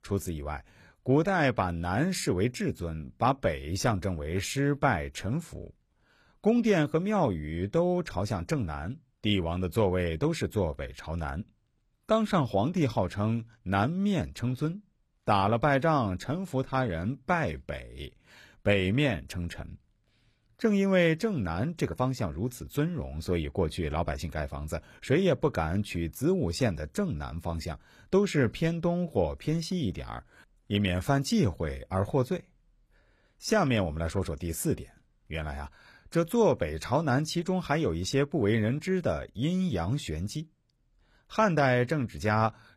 除此以外。古代把南视为至尊，把北象征为失败、臣服。宫殿和庙宇都朝向正南，帝王的座位都是坐北朝南。当上皇帝，号称南面称尊；打了败仗，臣服他人，败北，北面称臣。正因为正南这个方向如此尊荣，所以过去老百姓盖房子，谁也不敢取子午线的正南方向，都是偏东或偏西一点儿。以免犯忌讳而获罪。下面我们来说说第四点。原来啊，这坐北朝南，其中还有一些不为人知的阴阳玄机。汉代政治家